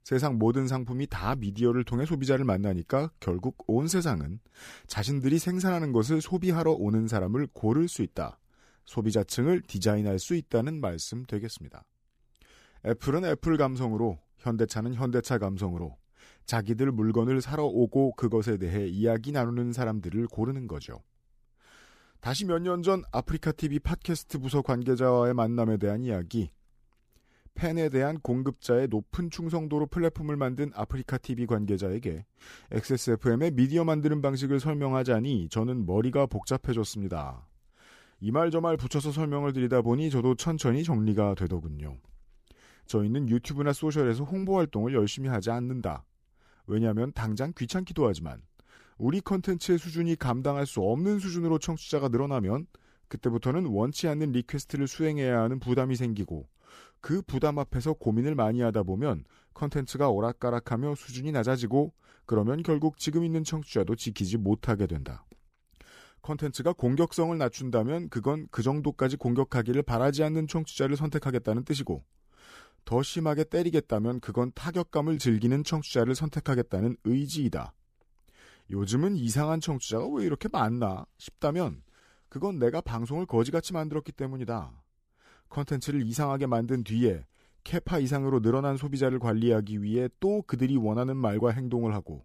세상 모든 상품이 다 미디어를 통해 소비자를 만나니까 결국 온 세상은 자신들이 생산하는 것을 소비하러 오는 사람을 고를 수 있다. 소비자층을 디자인할 수 있다는 말씀 되겠습니다. 애플은 애플 감성으로, 현대차는 현대차 감성으로, 자기들 물건을 사러 오고 그것에 대해 이야기 나누는 사람들을 고르는 거죠. 다시 몇년전 아프리카 TV 팟캐스트 부서 관계자와의 만남에 대한 이야기. 팬에 대한 공급자의 높은 충성도로 플랫폼을 만든 아프리카 TV 관계자에게 XSFM의 미디어 만드는 방식을 설명하자니 저는 머리가 복잡해졌습니다. 이말저말 말 붙여서 설명을 드리다 보니 저도 천천히 정리가 되더군요. 저희는 유튜브나 소셜에서 홍보 활동을 열심히 하지 않는다. 왜냐하면 당장 귀찮기도 하지만 우리 컨텐츠의 수준이 감당할 수 없는 수준으로 청취자가 늘어나면 그때부터는 원치 않는 리퀘스트를 수행해야 하는 부담이 생기고 그 부담 앞에서 고민을 많이 하다 보면 컨텐츠가 오락가락하며 수준이 낮아지고 그러면 결국 지금 있는 청취자도 지키지 못하게 된다. 컨텐츠가 공격성을 낮춘다면 그건 그 정도까지 공격하기를 바라지 않는 청취자를 선택하겠다는 뜻이고 더 심하게 때리겠다면 그건 타격감을 즐기는 청취자를 선택하겠다는 의지이다. 요즘은 이상한 청취자가 왜 이렇게 많나 싶다면 그건 내가 방송을 거지같이 만들었기 때문이다. 컨텐츠를 이상하게 만든 뒤에 케파 이상으로 늘어난 소비자를 관리하기 위해 또 그들이 원하는 말과 행동을 하고